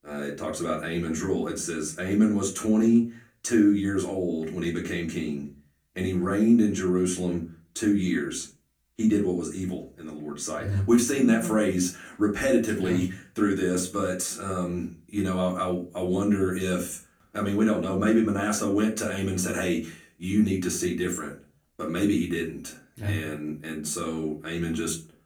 uh, it talks about amon's rule it says amon was 22 years old when he became king and he reigned in jerusalem two years he did what was evil in the Lord's sight. Yeah. We've seen that phrase repetitively yeah. through this, but um, you know, I, I, I wonder if—I mean, we don't know. Maybe Manasseh went to Amon and said, "Hey, you need to see different," but maybe he didn't, yeah. and and so Amon just